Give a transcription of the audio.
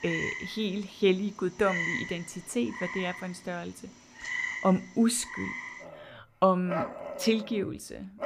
øh, helt hellig guddommelig identitet, hvad det er for en størrelse, om uskyld, om tilgivelse,